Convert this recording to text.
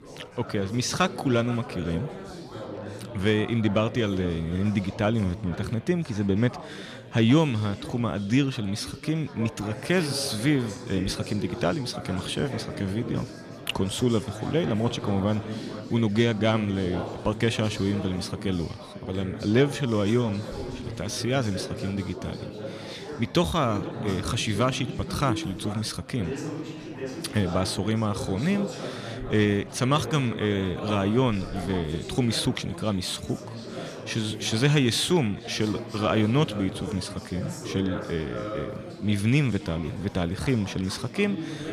אוקיי, okay, אז משחק כולנו מכירים. ואם דיברתי על עניינים דיגיטליים ומתכנתים, כי זה באמת, היום התחום האדיר של משחקים מתרכז סביב משחקים דיגיטליים, משחקי מחשב, משחקי וידאו, קונסולה וכולי, למרות שכמובן הוא נוגע גם לפרקי שעשועים ולמשחקי לוח. אבל הלב שלו היום, של התעשייה, זה משחקים דיגיטליים. מתוך החשיבה שהתפתחה של עיצוב משחקים, בעשורים האחרונים, צמח גם רעיון ותחום עיסוק שנקרא משחוק, שזה היישום של רעיונות בעיצוב משחקים, של מבנים ותהליכים של משחקים,